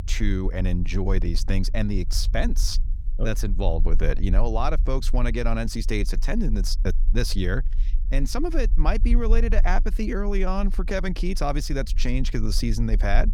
to and enjoy these things and the expense that's involved with it you know a lot of folks want to get on nc state's attendance this year and some of it might be related to apathy early on for kevin keats obviously that's changed because of the season they've had